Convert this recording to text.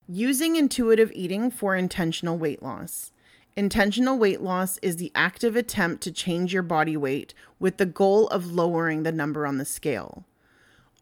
Using intuitive eating for intentional weight loss. Intentional weight loss is the active attempt to change your body weight with the goal of lowering the number on the scale.